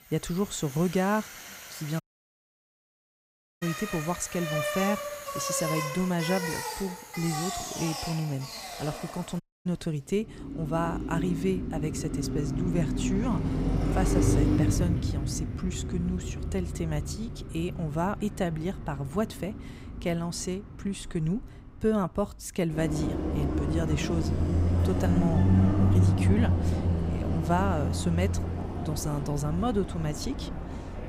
il y a toujours ce regard qui vient autorité pour voir ce qu'elles vont faire et si ça va être dommageable pour les autres et pour nous-mêmes. Alors que quand on une autorité, on va arriver avec cette espèce d'ouverture face à cette personne qui en sait plus que nous sur telle thématique, et on va établir par voie de fait qu'elle en sait plus que nous, peu importe ce qu'elle va dire. Et elle peut dire des choses totalement ridicules, et on va se mettre dans un, dans un mode automatique,